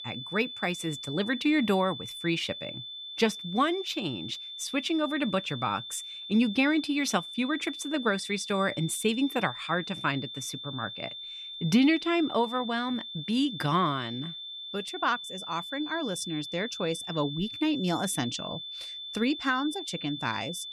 at great prices delivered to your door with free shipping. Just one change, switching over to ButcherBox, and you guarantee yourself fewer trips to the grocery store and savings that are hard to find at the supermarket. Dinner time overwhelm be gone butcherbox is offering our listeners their choice of a weeknight meal essential 3 pounds of chicken thighs